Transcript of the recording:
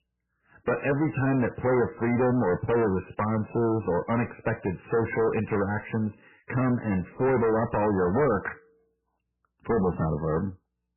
But every time that player freedom or player responses or unexpected social interactions come and foible up all your work foible's not a verb